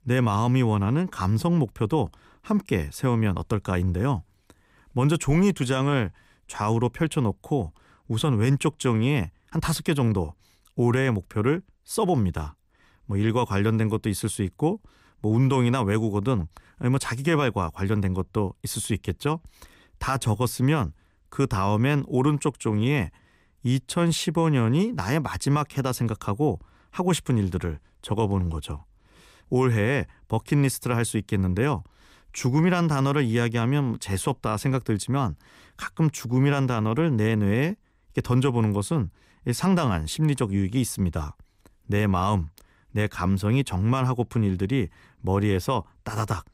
내 마음이 원하는 감성 목표도 함께 세우면 어떨까인데요. 먼저 종이 두 장을 좌우로 펼쳐놓고 우선 왼쪽 종이에 한 다섯 개 정도 올해의 목표를 써봅니다. 뭐 일과 관련된 것도 있을 수 있고, 뭐 운동이나 외국어든 뭐 자기개발과 관련된 것도 있을 수 있겠죠. 다 적었으면 그 다음엔 오른쪽 종이에 2015년이 나의 마지막 해다 생각하고 하고 싶은 일들을 적어보는 거죠. 올해 버킷리스트를 할수 있겠는데요. 죽음이란 단어를 이야기하면 재수 없다 생각 들지만 가끔 죽음이란 단어를 내 뇌에 던져 보는 것은 상당한 심리적 유익이 있습니다. 내 마음, 내 감성이 정말 하고픈 일들이 머리에서 따다닥